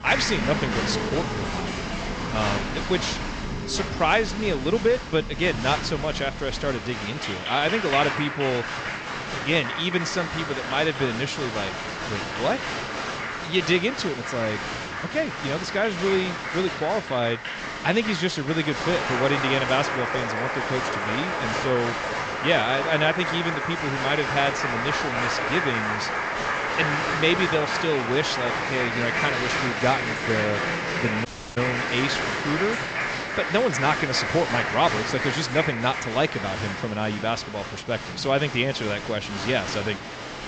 I've seen nothing but support for the hire. Um it, which surprised me a little bit but again not so much after i started digging into it i think a lot of people again even some people that might have been initially like wait what you dig into it and it's like okay you know this guy's really really qualified i think he's just a really good fit for what indiana basketball fans want their coach to be and so yeah I, and i think even the people who might have had some initial misgivings and maybe they'll still wish like okay you know i kind of wish we'd gotten the the known ace recruiter but no one's not going to support Mike Roberts. Like there's just nothing not to like about him from an IU basketball perspective. So I think the answer to that question is yes. I think